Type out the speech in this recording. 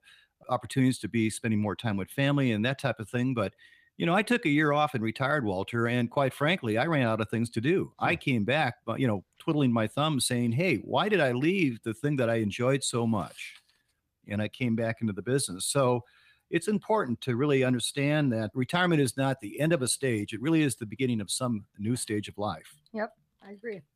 opportunities to be spending more time with family and that type of thing. But, you know, I took a year off and retired, Walter. And quite frankly, I ran out of things to do. Yeah. I came back, you know, twiddling my thumb saying, hey, why did I leave the thing that I enjoyed so much? And I came back into the business. So, it's important to really understand that retirement is not the end of a stage. It really is the beginning of some new stage of life. Yep, I